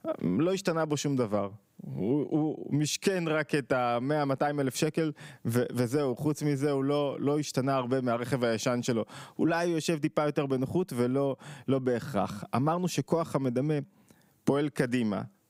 לא השתנה בו שום דבר. הוא משכן רק את ה-100-200 אלף שקל, ו- וזהו, חוץ מזה, הוא לא, לא השתנה הרבה מהרכב הישן שלו. אולי הוא יושב טיפה יותר בנוחות, ולא לא בהכרח. אמרנו שכוח המדמה פועל קדימה,